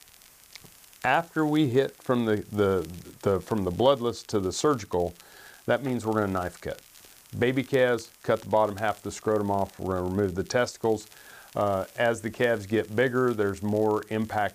After we hit from the, the, the, from the bloodless to the surgical, that means we're going to knife cut. Baby calves cut the bottom half of the scrotum off. We're going to remove the testicles. Uh, as the calves get bigger, there's more